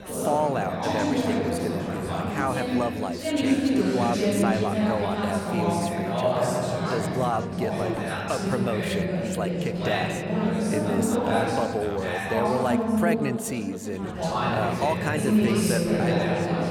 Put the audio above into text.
fallout of everything was going to be. Like, how have love lives changed? Do Blob and Psylocke go on to have feelings for each other? Does Glob get like a promotion? He's like kicked ass in this uh, bubble world. There were like pregnancies and uh, all kinds of things that I